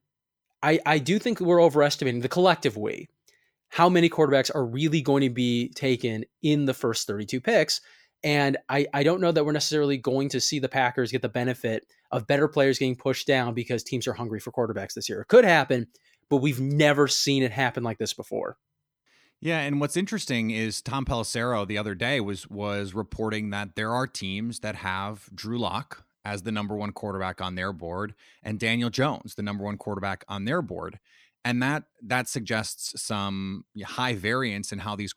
I, I do think we're overestimating the collective way, how many quarterbacks are really going to be taken in the first 32 picks. And I I don't know that we're necessarily going to see the Packers get the benefit of better players getting pushed down because teams are hungry for quarterbacks this year. It could happen, but we've never seen it happen like this before. Yeah, and what's interesting is Tom Pelissero the other day was was reporting that there are teams that have Drew Lock as the number one quarterback on their board and Daniel Jones the number one quarterback on their board, and that that suggests some high variance in how these